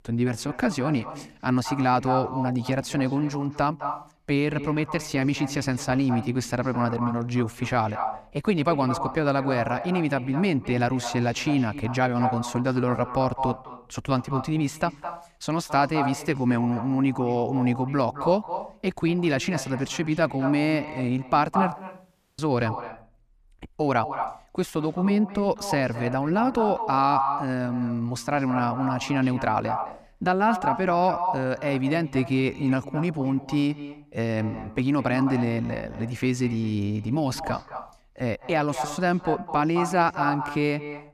in diverse occasioni hanno siglato una dichiarazione congiunta per promettersi amicizia senza limiti, questa era proprio una terminologia ufficiale. E quindi poi quando è scoppiata la guerra, inevitabilmente la Russia e la Cina, che già avevano consolidato il loro rapporto sotto tanti punti di vista, sono state viste come un, un, unico, un unico blocco e quindi la Cina è stata percepita come il partner invasore. Ora, questo documento serve da un lato a ehm, mostrare una, una Cina neutrale, dall'altra però eh, è evidente che in alcuni punti, eh, Pechino prende le, le, le difese di, di Mosca eh, e allo stesso tempo palesa anche